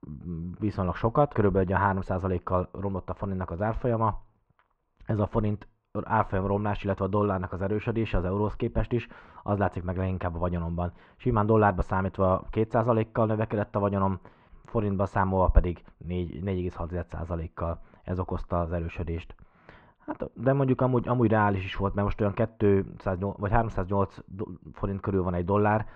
viszonylag sokat, kb. 3%-kal romlott a forintnak az árfolyama, ez a forint árfolyam romlás, illetve a dollárnak az erősödése az euróz képest is, az látszik meg leginkább a vagyonomban. Simán dollárba számítva 2%-kal növekedett a vagyonom, forintba számolva pedig 4, 4,6%-kal ez okozta az erősödést. Hát, de mondjuk amúgy, amúgy reális is volt, mert most olyan 208, vagy 308 forint körül van egy dollár